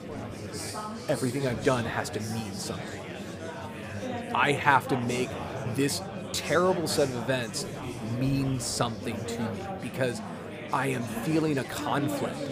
everything I've done has to mean something. I have to make this terrible set of events mean something to me because. I am feeling a conflict